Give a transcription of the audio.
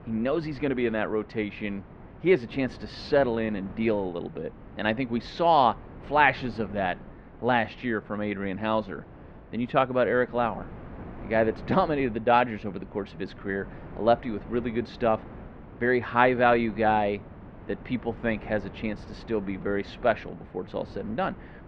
he knows he's going to be in that rotation. He has a chance to settle in and deal a little bit. And I think we saw flashes of that last year from Adrian Hauser. Then you talk about Eric Lauer a guy that's dominated the dodgers over the course of his career a lefty with really good stuff very high value guy that people think has a chance to still be very special before it's all said and done